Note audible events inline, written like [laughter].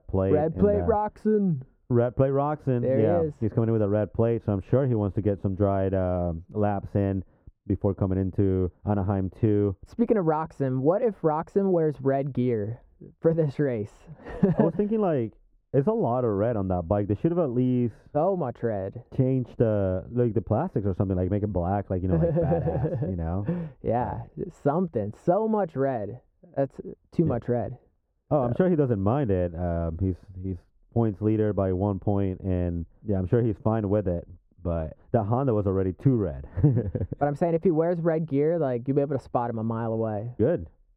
plate. Red plate uh, Roxon. Red plate Roxon. There yeah. he is. He's coming in with a red plate. So I'm sure he wants to get some dried uh, laps in before coming into Anaheim 2. Speaking of Roxon, what if Roxon wears red gear for this race? [laughs] I was thinking like. It's a lot of red on that bike. They should have at least So much red. Changed the uh, like the plastics or something. Like make it black. Like you know, like badass. [laughs] you know, yeah, something. So much red. That's too yeah. much red. Oh, so. I'm sure he doesn't mind it. Um, he's he's points leader by one point, and yeah, I'm sure he's fine with it. But that Honda was already too red. [laughs] but I'm saying, if he wears red gear, like you'll be able to spot him a mile away. Good.